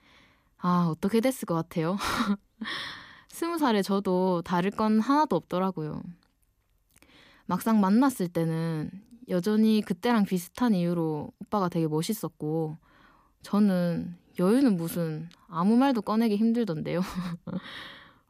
아, 어떻게 됐을 것 같아요? 스무 살에 저도 다를 건 하나도 없더라고요. 막상 만났을 때는, 여전히 그때랑 비슷한 이유로 오빠가 되게 멋있었고 저는 여유는 무슨 아무 말도 꺼내기 힘들던데요.